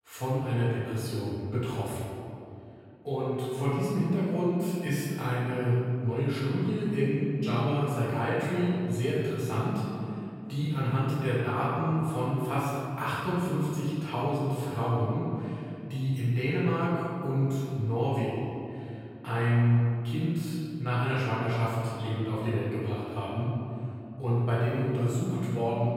von einer Depression betroffen. Und vor diesem Hintergrund ist eine neue Studie in JAMA Psychiatry sehr interessant die anhand der Daten von fast 58.000 Frauen, die in Dänemark und Norwegen ein Kind nach einer Schwangerschaft lebend auf die Welt gebracht haben und bei denen untersucht worden